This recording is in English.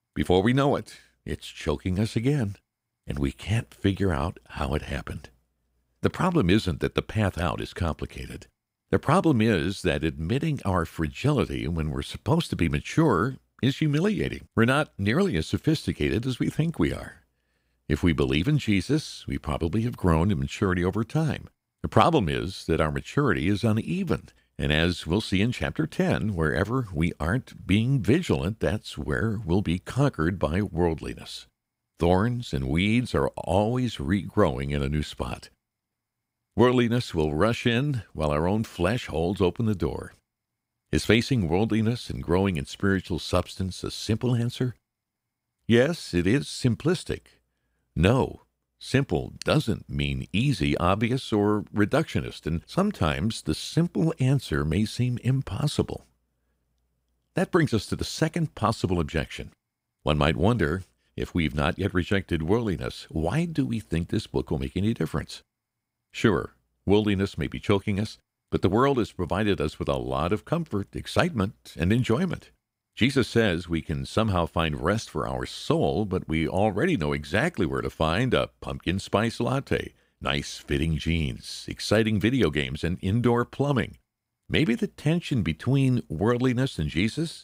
Before we know it, it's choking us again, and we can't figure out how it happened. The problem isn't that the path out is complicated. The problem is that admitting our fragility when we're supposed to be mature is humiliating. We're not nearly as sophisticated as we think we are. If we believe in Jesus, we probably have grown in maturity over time. The problem is that our maturity is uneven, and as we'll see in chapter 10, wherever we aren't being vigilant, that's where we'll be conquered by worldliness. Thorns and weeds are always regrowing in a new spot. Worldliness will rush in while our own flesh holds open the door. Is facing worldliness and growing in spiritual substance a simple answer? Yes, it is simplistic. No, simple doesn't mean easy, obvious, or reductionist, and sometimes the simple answer may seem impossible. That brings us to the second possible objection. One might wonder if we've not yet rejected worldliness, why do we think this book will make any difference? Sure, worldliness may be choking us, but the world has provided us with a lot of comfort, excitement, and enjoyment. Jesus says we can somehow find rest for our soul, but we already know exactly where to find a pumpkin spice latte, nice fitting jeans, exciting video games, and indoor plumbing. Maybe the tension between worldliness and Jesus